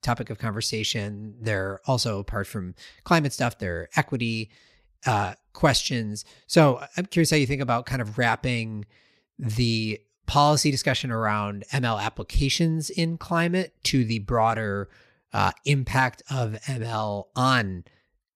topic of conversation. they are also apart from climate stuff, there're equity uh, questions. So I'm curious how you think about kind of wrapping the policy discussion around ml applications in climate to the broader uh, impact of ml on